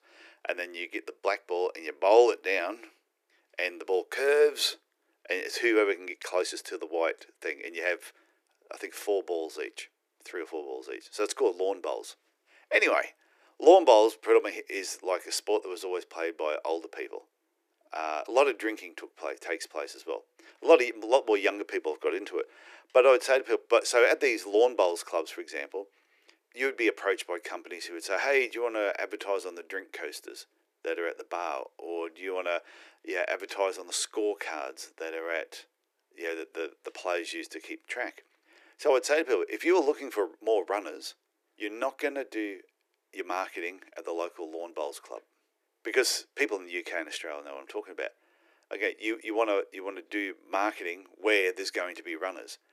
and then you get the black ball and you bowl it down, and the ball curves, and it's whoever can get closest to the white thing. And you have, I think, four balls each. Three or four balls each, so it's called lawn bowls. Anyway, lawn bowls predominantly is like a sport that was always played by older people. Uh, a lot of drinking took place, takes place as well. A lot, of, a lot more younger people have got into it. But I would say to people, but, so at these lawn bowls clubs, for example, you would be approached by companies who would say, "Hey, do you want to advertise on the drink coasters that are at the bar, or do you want to, yeah, advertise on the scorecards that are at, yeah, that the the players use to keep track." So I would say to people, if you are looking for more runners, you're not gonna do your marketing at the local lawn bowls club. Because people in the UK and Australia know what I'm talking about. Okay, you you wanna you wanna do marketing where there's going to be runners.